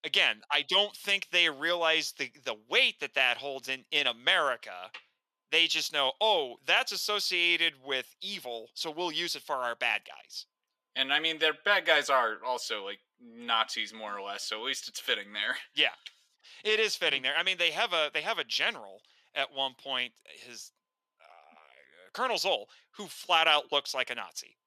Again, I don't think they realize the the weight that that holds in, in America. They just know, "Oh, that's associated with evil, so we'll use it for our bad guys." And I mean, their bad guys are also like Nazis more or less, so at least it's fitting there. Yeah. It is fitting there. I mean, they have a they have a general at one point his uh, Colonel Zoll who flat out looks like a Nazi.